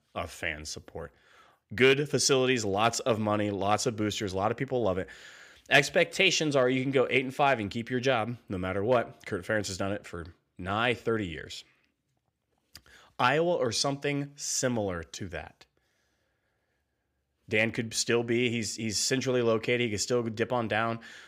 of fan support. Good facilities, lots of money, lots of boosters. A lot of people love it. Expectations are you can go eight and five and keep your job no matter what. Kurt Afference has done it for nigh 30 years. Iowa or something similar to that. Dan could still be, he's he's centrally located. He could still dip on down